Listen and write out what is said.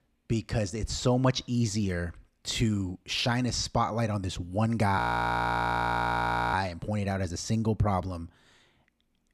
because it's so much easier to shine a spotlight on this one guy and point it out as a single problem